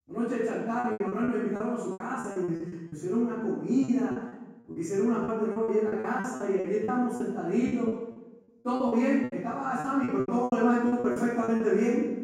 Una noche de Chantal y Emanuel nos invitaron a su casa y nos hicieron una comida. Porque hicieron una parte nueva allí en la casa y allí estábamos sentaditos. Todo bien. Estaba Sami, pero todo lo demás estuvo perfectamente bien.